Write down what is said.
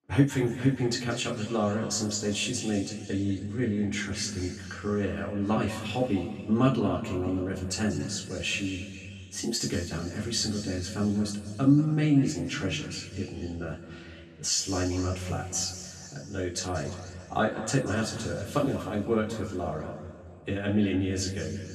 hoping hoping to catch up with Lara at some stage. She's made a really interesting career or life hobby: mudlarking on the River Thames, where she seems to go down every single day, and has found the most amazing treasures hidden in the, the slimy mud flats at low tide. I take my hat off to her. Funny enough, I worked with Lara a million years ago.